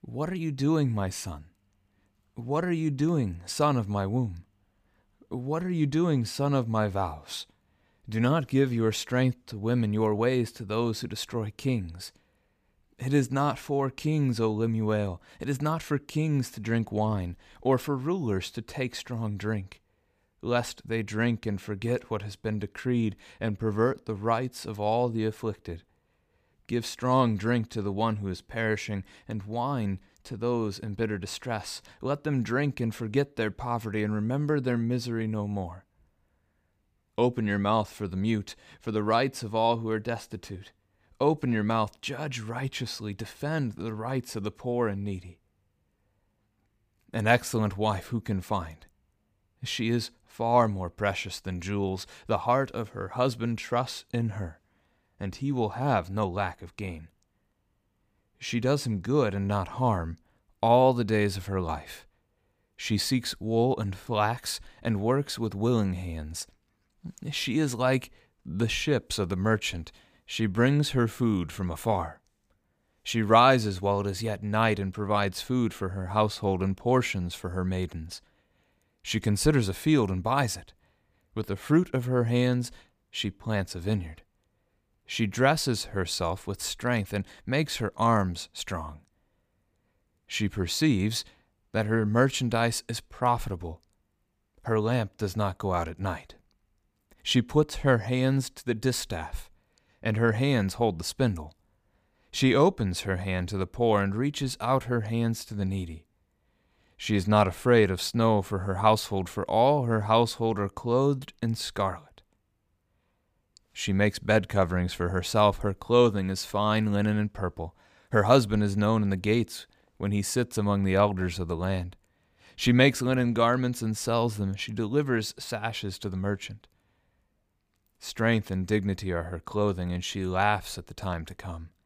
What are you doing, my son? What are you doing, son of my womb? What are you doing, son of my vows? Do not give your strength to women, your ways to those who destroy kings. It is not for kings, O Lemuel, it is not for kings to drink wine, or for rulers to take strong drink, lest they drink and forget what has been decreed, and pervert the rights of all the afflicted. Give strong drink to the one who is perishing, and wine to those in bitter distress; let them drink and forget their poverty, and remember their misery no more. Open your mouth for the mute, for the rights of all who are destitute. Open your mouth, judge righteously, defend the rights of the poor and needy. An excellent wife who can find? She is far more precious than jewels. The heart of her husband trusts in her, and he will have no lack of gain. She does him good and not harm all the days of her life. She seeks wool and flax and works with willing hands. She is like the ships of the merchant. She brings her food from afar; she rises while it is yet night and provides food for her household and portions for her maidens; she considers a field and buys it; with the fruit of her hands she plants a vineyard; she dresses herself with strength and makes her arms strong; she perceives that her merchandise is profitable; her lamp does not go out at night; she puts her hands to the distaff. And her hands hold the spindle. She opens her hand to the poor and reaches out her hands to the needy. She is not afraid of snow for her household, for all her household are clothed in scarlet. She makes bed coverings for herself, her clothing is fine linen and purple, her husband is known in the gates when he sits among the elders of the land. She makes linen garments and sells them, she delivers sashes to the merchant. Strength and dignity are her clothing, and she laughs at the time to come.